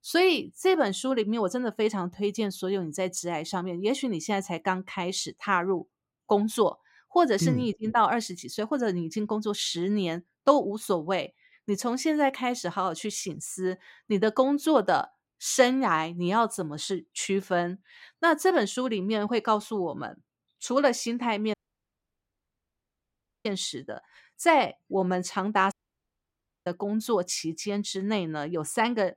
所以这本书里面我真的非常推荐。所有你在职涯上面，也许你现在才刚开始踏入工作，或者是你已经到二十几岁，或者你已经工作十年都无所谓。你从现在开始好好去醒思你的工作的生涯，你要怎么是区分？那这本书里面会告诉我们。除了心态面现实的，在我们长达的工作期间之内呢，有三个